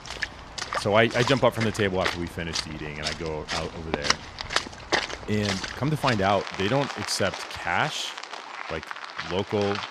so I, I jump up from the table after we finished eating and i go out over there and come to find out they don't accept cash like local